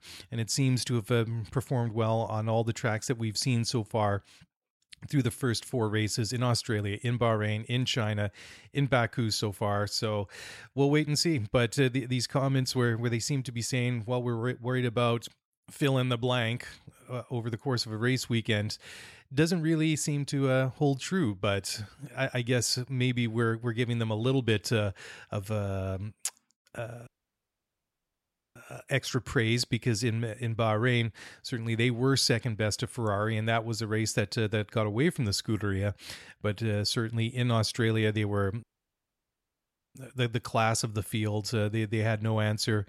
And it seems to have um, performed well on all the tracks that we've seen so far. Through the first four races in Australia, in Bahrain, in China, in Baku so far. So we'll wait and see. But uh, the, these comments, where, where they seem to be saying, "Well, we're w- worried about fill in the blank uh, over the course of a race weekend," doesn't really seem to uh, hold true. But I, I guess maybe we're we're giving them a little bit uh, of. Uh, uh, extra praise because in in Bahrain, certainly they were second best to Ferrari, and that was a race that uh, that got away from the Scuderia. But uh, certainly in Australia, they were the, the class of the field. Uh, they they had no answer.